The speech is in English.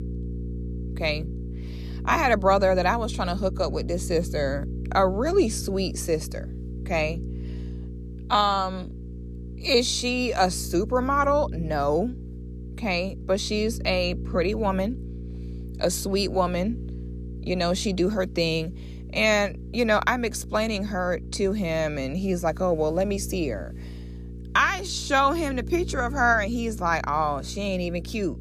Okay, I had a brother that I was trying to hook up with this sister a really sweet sister, okay? Um is she a supermodel? No. Okay? But she's a pretty woman, a sweet woman. You know, she do her thing. And you know, I'm explaining her to him and he's like, "Oh, well, let me see her." I show him the picture of her and he's like, "Oh, she ain't even cute."